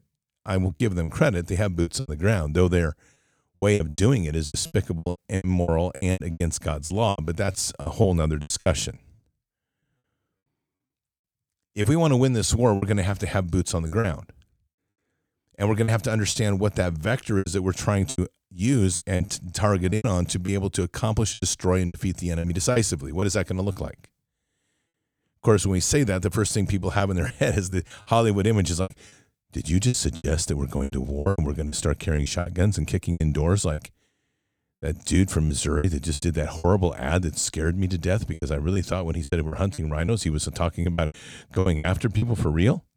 I will give them credit. They have boots on the ground, though their way of doing it is despicable, immoral, and against God's law, but that's a whole other discussion. If we want to win this war, we're going to have to have boots on the ground. And we're going to have to understand what that vector is that we're trying to use and target in on to be able to accomplish and destroy and defeat the enemy decisively. What is that going to look like? Of course, when we say that, the first thing people have in their head is the Hollywood image. Is like, did you just suggest that we're going to war and we're going to start carrying shotguns and kicking in doors, like that dude from Missouri that just did that horrible ad that scared me to death because I really thought when he said it we're hunting rhinos, he was talking about going after people for real,